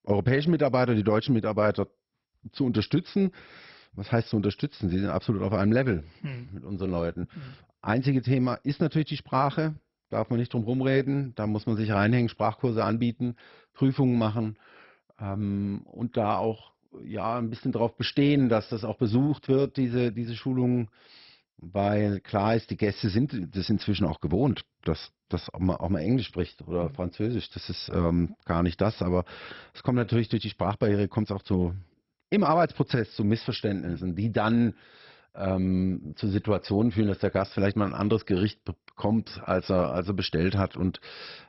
europäischen Mitarbeiter, und die deutschen Mitarbeiter zu unterstützen. Was heißt zu unterstützen? Sie sind absolut auf einem Level hm. mit unseren Leuten. Hm. Einzige Thema ist natürlich die Sprache. Darf man nicht drum rumreden. Da muss man sich reinhängen, Sprachkurse anbieten, Prüfungen machen ähm, und da auch ja ein bisschen drauf bestehen, dass das auch besucht wird diese diese Schulungen, weil klar ist, die Gäste sind das inzwischen auch gewohnt, dass das auch mal, auch mal Englisch spricht oder Französisch, das ist ähm, gar nicht das. Aber es kommt natürlich durch die Sprachbarriere, kommt es auch zu, im Arbeitsprozess zu Missverständnissen, die dann ähm, zu Situationen führen, dass der Gast vielleicht mal ein anderes Gericht bekommt, als er, als er bestellt hat und